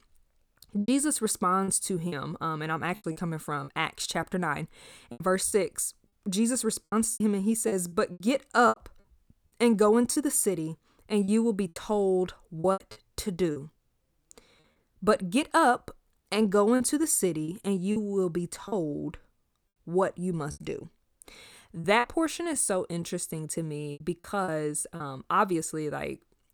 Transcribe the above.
jesus responds to him um, and i'm actually coming from acts chapter 9 and verse 6 jesus responds to him and he says but get up and go into the city and you will be told what to do but get up and go into the city and you will be told what you must do. That portion is so interesting to me because um, obviously like